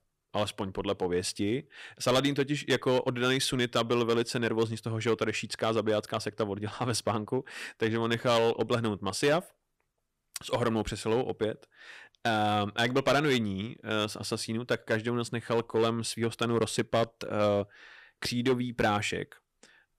alespoň podle pověsti. Saladín totiž jako oddaný sunita byl velice nervózní z toho, že ho tady šícká zabijácká sekta oddělá ve spánku, takže ho nechal oblehnout Masyaf s ohromnou přesilou opět. A jak byl paranoidní z asasínu, tak každou nás nechal kolem svého stanu rozsypat křídový prášek,